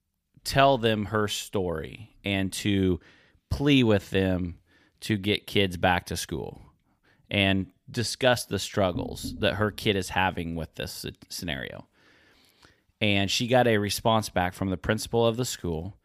tell them her story and to plea with them to get kids back to school and discuss the struggles that her kid is having with this scenario. And she got a response back from the principal of the school